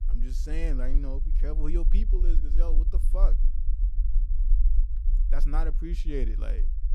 I'm just saying, like, you know, be careful who your people is, because yo, what the fuck? That's not appreciated. Like.